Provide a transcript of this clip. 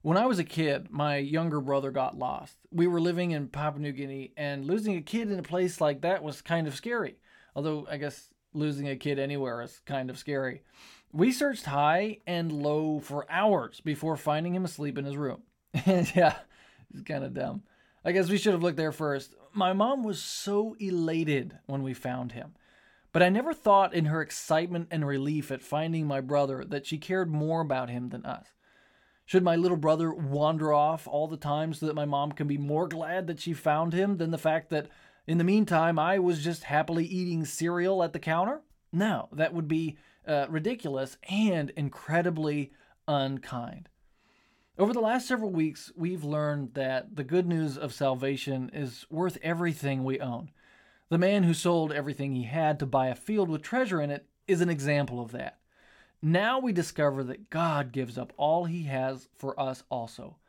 when I was a kid, my younger brother got lost. We were living in Papua New Guinea, and losing a kid in a place like that was kind of scary. Although, I guess losing a kid anywhere is kind of scary. We searched high and low for hours before finding him asleep in his room. yeah, it's kind of dumb. I guess we should have looked there first. My mom was so elated when we found him. But I never thought in her excitement and relief at finding my brother that she cared more about him than us. Should my little brother wander off all the time so that my mom can be more glad that she found him than the fact that in the meantime I was just happily eating cereal at the counter? Now that would be uh, ridiculous and incredibly unkind. Over the last several weeks we've learned that the good news of salvation is worth everything we own. The man who sold everything he had to buy a field with treasure in it is an example of that. Now we discover that God gives up all he has for us also.